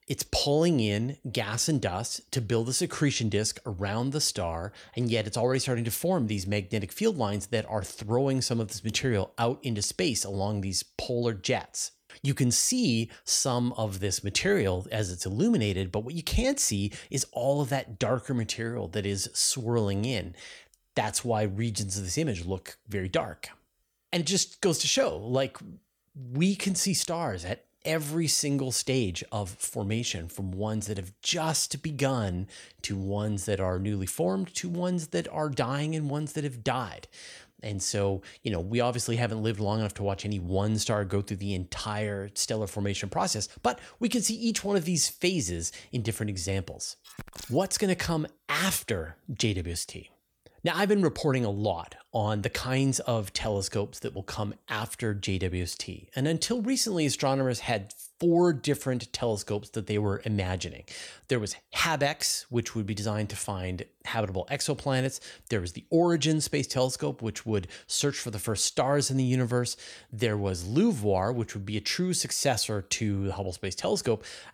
it's pulling in gas and dust to build a secretion disk around the star, and yet it's already starting to form these magnetic field lines that are throwing some of this material out into space along these polar jets. You can see some of this material as it's illuminated, but what you can't see is all of that darker material that is swirling in. That's why regions of this image look very dark. And it just goes to show like, we can see stars at every single stage of formation from ones that have just begun to ones that are newly formed to ones that are dying and ones that have died. And so, you know, we obviously haven't lived long enough to watch any one star go through the entire stellar formation process, but we can see each one of these phases in different examples. What's going to come after JWST? Now, I've been reporting a lot on the kinds of telescopes that will come after JWST. And until recently, astronomers had. Four different telescopes that they were imagining. There was HABEX, which would be designed to find habitable exoplanets. There was the Origin Space Telescope, which would search for the first stars in the universe. There was Louvoir, which would be a true successor to the Hubble Space Telescope.